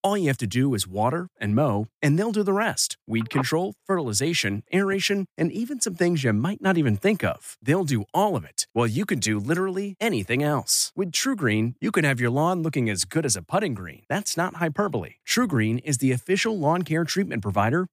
All you have to do is water and mow, and they'll do the rest: weed control, fertilization, aeration, and even some things you might not even think of. They'll do all of it, while well, you can do literally anything else. With True Green, you can have your lawn looking as good as a putting green. That's not hyperbole. True green is the official lawn care treatment provider